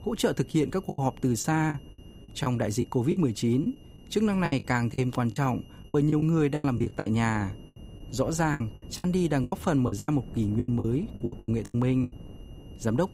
hỗ trợ thực hiện các cuộc họp từ xa. Trong đại dịch COVID-19, chức năng này càng thêm quan trọng bởi nhiều người đang làm việc tại nhà. Rõ ràng, Chandi đang góp phần mở ra một kỷ nguyên mới của công nghệ thông minh. Giám đốc